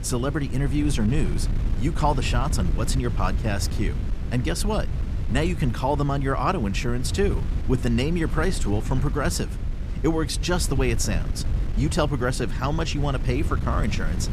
celebrity interviews or news, you call the shots on What's in Your Podcast queue. And guess what? Now you can call them on your auto insurance too with the Name Your Price tool from Progressive. It works just the way it sounds. You tell Progressive how much you want to pay for car insurance,